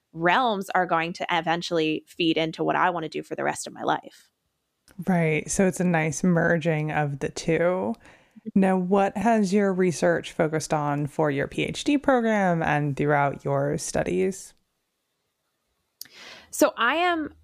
realms are going to eventually feed into what I want to do for the rest of my life. Right. So it's a nice merging of the two. Now, what has your research focused on for your PhD program and throughout your studies? So I am